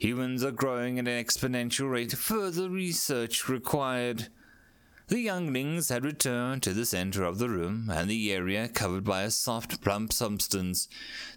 Humans are growing at an exponential rate, further research required. The younglings had returned to the center of the room and the area covered by a soft, plump substance.